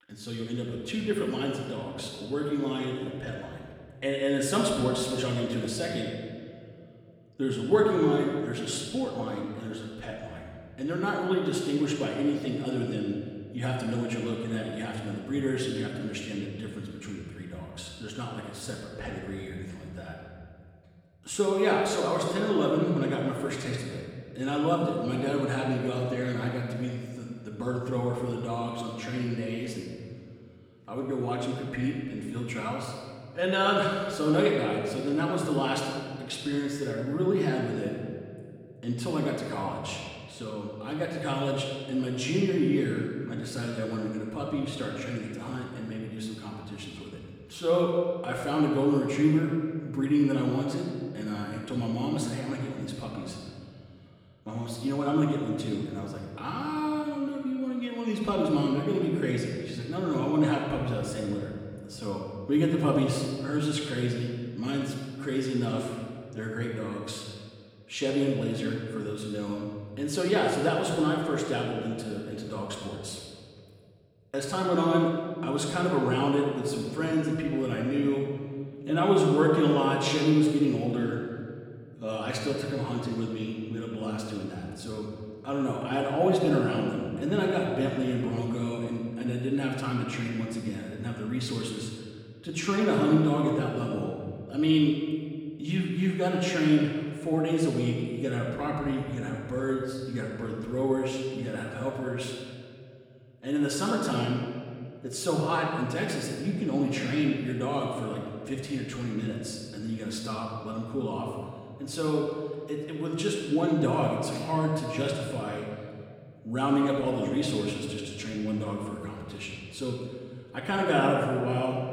And so you'll end up with two different lines of dogs a working line and a pet line. And, and in some sports, which I'll get into in a second, there's a working line, there's a sport line, and there's a pet line. And they're not really distinguished by anything other than you have to know what you're looking at, you have to know the breeders, and you have to understand the difference between the three dogs. There's not like a separate pedigree or anything like that. So yeah, so I was ten or eleven when I got my first taste of it, and I loved it. And my dad would have me go out there, and I got to be the, th- the bird thrower for the dogs on training days, and I would go watch them compete in field trials. And uh, so Nugget died. So then that was the last experience that I really had with it until I got to college. So I got to college in my junior year. I decided that I wanted to get a puppy, start training it to hunt, and maybe do some competitions with it. So I found a golden retriever breeding that I wanted. And I told my mom, I said, hey, I'm gonna get one of these puppies. My mom said, you know what? I'm gonna get one too. And I was like, I don't know if you wanna get one of these puppies, mom. They're gonna be crazy. She's like, no, no, no. I wanna have puppies out of the same litter. So we get the puppies. Hers is crazy. Mine's crazy enough. They're great dogs. Chevy and Blazer, for those who know them. And so, yeah, so that was when I first dabbled into, into dog sports. As time went on, I was kind of around it with some friends and people that I knew. And I was working a lot. Chevy was getting older. Uh, I still took him hunting with me. We had a blast doing that. So I don't know. I had always been around them, and then I got Bentley and Bronco, and and I didn't have time to train once again. I didn't have the resources to train a hunting dog at that level. I mean, you you've, you've got to train four days a week. You got to have property. You got to have birds. You got to have bird throwers. You got to have helpers. And in the summertime. It's so hot in Texas that you can only train your dog for like 15 or 20 minutes, and then you gotta stop, let him cool off. And so, it, it, with just one dog, it's hard to justify rounding up all those resources just to train one dog for a competition. So, I kind of got out of it for a while,